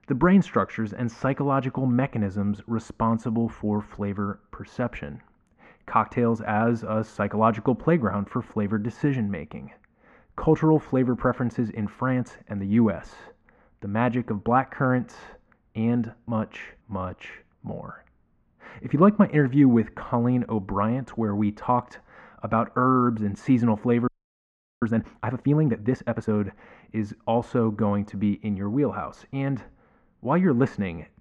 the brain structures and psychological mechanisms responsible for flavor perception, cocktails as a psychological playground for flavor decision making, cultural flavor preferences in France and the US, the magic of black currants, and much, much more. If you like my interview with Colleen O'Brien, where we talked, about herbs and seasonal flavors, then I have a feeling that this episode is also going to be in your wheelhouse. And while you're listening,